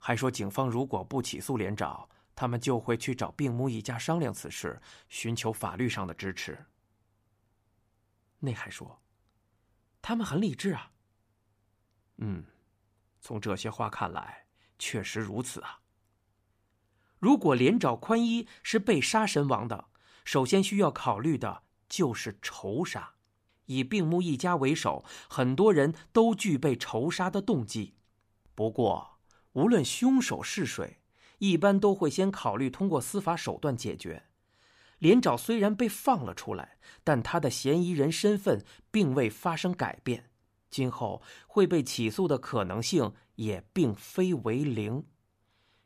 还说警方如果不起诉连长，他们就会去找病母一家商量此事，寻求法律上的支持。内海说：“他们很理智啊。嗯，从这些话看来，确实如此啊。如果连找宽衣是被杀身亡的，首先需要考虑的就是仇杀。以病目一家为首，很多人都具备仇杀的动机。不过，无论凶手是谁，一般都会先考虑通过司法手段解决。”连长虽然被放了出来，但他的嫌疑人身份并未发生改变，今后会被起诉的可能性也并非为零